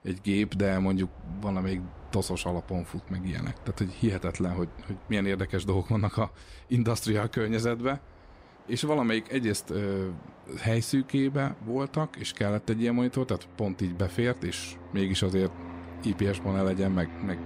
egy gép, de mondjuk valamelyik taszos alapon fut meg ilyenek. Tehát, hogy hihetetlen, hogy, hogy milyen érdekes dolgok vannak a industrial környezetben. És valamelyik egyrészt ö, helyszűkébe voltak, és kellett egy ilyen monitor, tehát pont így befért, és mégis azért ips ban legyen, meg, meg,